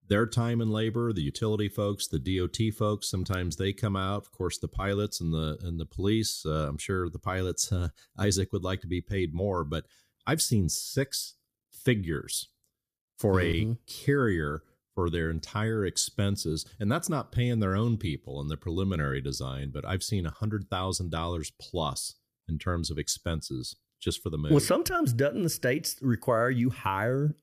their time and labor, the utility folks, the DOT folks, sometimes they come out, of course, the pilots and the and the police. Uh, I'm sure the pilots uh, Isaac would like to be paid more, but I've seen six figures for mm-hmm. a carrier for their entire expenses and that's not paying their own people in the preliminary design but I've seen 100,000 dollars plus in terms of expenses just for the move Well sometimes doesn't the states require you hire